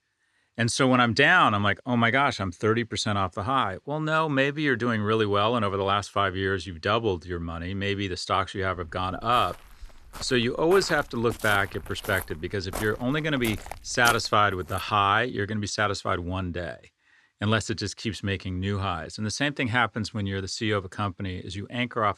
and so when i'm down i'm like oh my gosh i'm 30% off the high well no maybe you're doing really well and over the last five years you've doubled your money maybe the stocks you have have gone up so you always have to look back at perspective because if you're only going to be satisfied with the high you're going to be satisfied one day unless it just keeps making new highs and the same thing happens when you're the ceo of a company is you anchor off